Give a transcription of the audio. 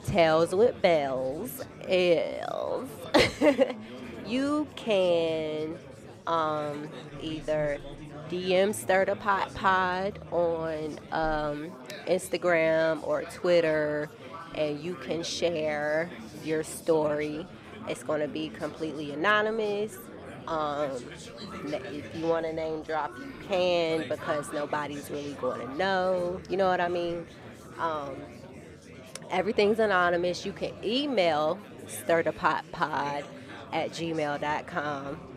Tales with Bells is you can um, either DM Pot pod on um, Instagram or Twitter. And you can share your story. It's going to be completely anonymous. Um, if you want to name drop you can because nobody's really going to know you know what i mean um everything's anonymous you can email stir at gmail.com